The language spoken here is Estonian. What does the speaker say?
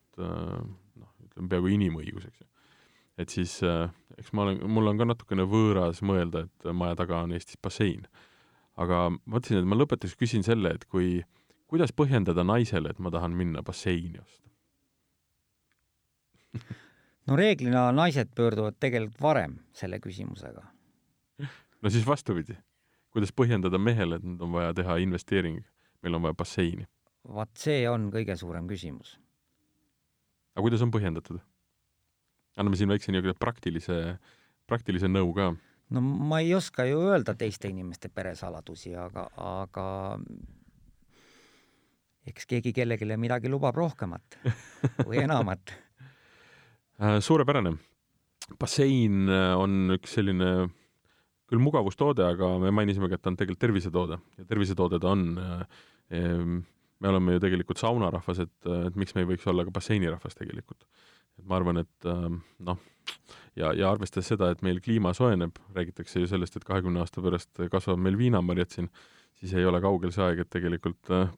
, noh , ütleme peaaegu inimõigus , eks ju . et siis eks ma olen , mul on ka natukene võõras mõelda , et maja taga on Eestis bassein . aga mõtlesin , et ma lõpetuseks küsin selle , et kui , kuidas põhjendada naisele , et ma tahan minna basseini osta ? no reeglina naised pöörduvad tegelikult varem selle küsimusega . no siis vastupidi , kuidas põhjendada mehele , et nüüd on vaja teha investeering , meil on vaja basseini . vaat see on kõige suurem küsimus . aga kuidas on põhjendatud ? anname siin väikse niisuguse praktilise , praktilise nõu ka . no ma ei oska ju öelda teiste inimeste peresaladusi , aga , aga eks keegi kellelegi midagi lubab rohkemat või enamat  suurepärane . bassein on üks selline küll mugavustoode , aga me mainisime ka , et ta on tegelikult tervisetoode ja tervisetoode ta on . me oleme ju tegelikult saunarahvas , et , et miks me ei võiks olla ka basseinirahvas tegelikult . ma arvan , et noh , ja , ja arvestades seda , et meil kliima soeneb , räägitakse ju sellest , et kahekümne aasta pärast kasvab meil viinamarjat siin , siis ei ole kaugel see aeg , et tegelikult